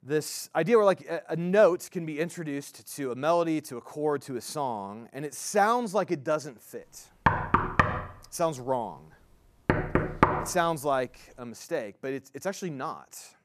This idea where like a note can be introduced to a melody, to a chord, to a song, and it sounds like it doesn't fit. It sounds wrong. It sounds like a mistake, but it's it's actually not.